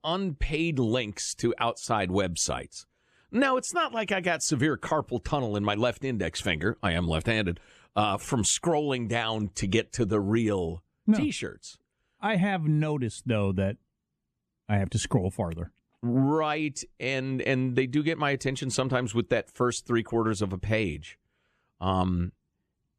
unpaid links to outside websites now it's not like i got severe carpal tunnel in my left index finger i am left-handed uh, from scrolling down to get to the real no. t-shirts i have noticed though that i have to scroll farther right and and they do get my attention sometimes with that first three quarters of a page um